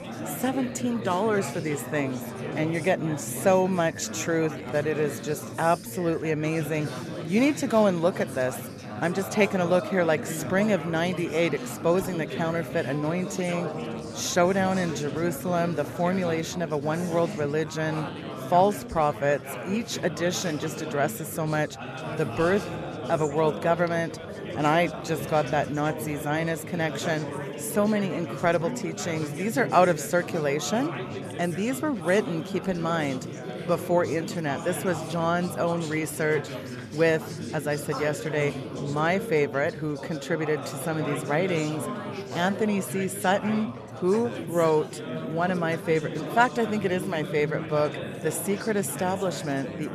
$17 for these things. And you're getting so much truth that it is just absolutely amazing. You need to go and look at this. I'm just taking a look here like spring of '98, exposing the counterfeit anointing, showdown in Jerusalem, the formulation of a one world religion, false prophets. Each edition just addresses so much the birth of a world government. And I just got that Nazi Zionist connection. So many incredible teachings. These are out of circulation and these were written keep in mind before internet this was john's own research with as i said yesterday my favorite who contributed to some of these writings anthony c sutton who wrote one of my favorite in fact i think it is my favorite book the secret establishment the